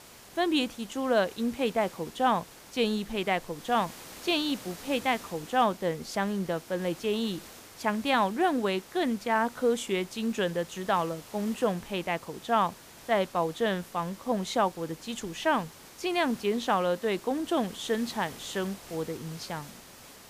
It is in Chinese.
，分别提出了应佩戴口罩、建议佩戴口罩、建议不佩戴口罩等相应的分类建议。强调认为更加科学精准的指导了公众佩戴口罩，在保证防控效果的基础上，尽量减少了对公众生产生活的影响